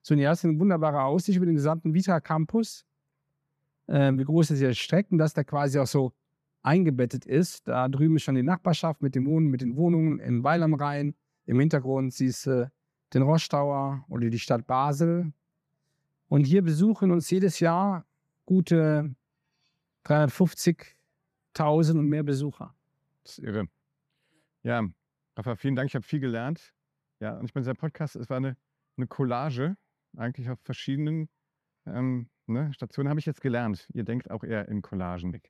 So die erste, eine wunderbare wunderbare Aussicht über den gesamten Vita-Campus. Ähm, wie groß ist hier die Strecke, dass da quasi auch so eingebettet ist. Da drüben ist schon die Nachbarschaft mit, dem, mit den Wohnungen im Weil am Rhein. Im Hintergrund siehst du... Äh, den Rostauer oder die Stadt Basel. Und hier besuchen uns jedes Jahr gute 350.000 und mehr Besucher. Das ist irre. Ja, Rafa, vielen Dank, ich habe viel gelernt. Ja, und ich bin sehr podcast, es war eine, eine Collage, eigentlich auf verschiedenen ähm, ne? Stationen. Habe ich jetzt gelernt. Ihr denkt auch eher in Collagen weg.